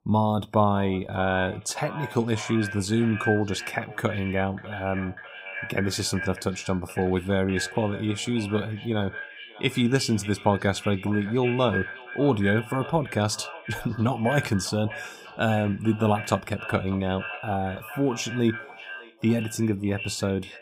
marred by uh, technical issues. The Zoom call just kept cutting out. Um, again, this is something I've touched on before with various quality issues. But, you know, if you listen to this podcast regularly, you'll know audio for a podcast. not my concern. Um, the, the laptop kept cutting out. Uh, fortunately, the editing of the episode